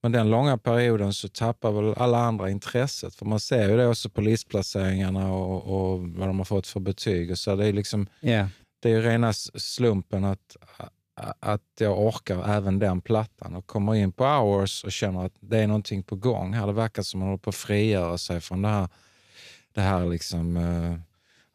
Men den långa perioden så tappar väl alla andra intresset, för man ser ju det också på listplaceringarna och, och vad de har fått för betyg. Så Det är, liksom, yeah. det är ju rena slumpen att, att jag orkar även den plattan och kommer in på Hours och känner att det är någonting på gång. Det verkar som att man håller på att frigöra sig från det här, det här liksom,